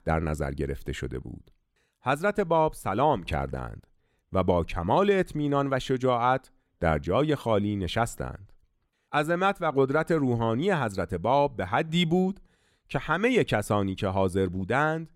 در نظر گرفته شده بود حضرت باب سلام کردند و با کمال اطمینان و شجاعت در جای خالی نشستند عظمت و قدرت روحانی حضرت باب به حدی بود که همه کسانی که حاضر بودند